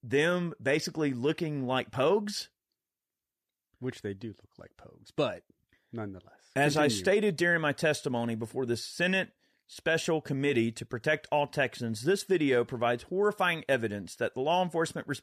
them basically looking like pogues. Which they do look like pogues, but nonetheless. As continue. I stated during my testimony before the Senate, Special Committee to Protect All Texans. This video provides horrifying evidence that the law enforcement